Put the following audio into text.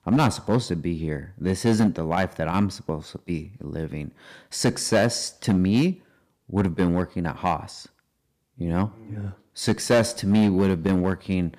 I'm not supposed to be here. This isn't the life that I'm supposed to be living. Success to me would have been working at Haas, you know? Yeah success to me would have been working